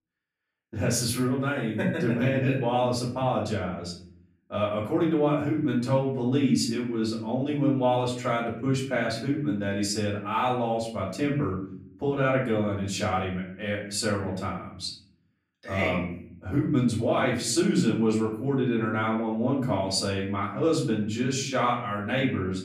that's his real name, demanded Wallace apologize. Uh, according to what Hootman told police, it was only when Wallace tried to push past Hootman that he said, I lost my temper, pulled out a gun, and shot him several times. Um, Hootman's wife, Susan, was recorded in her 911 call saying, My husband just shot our neighbors,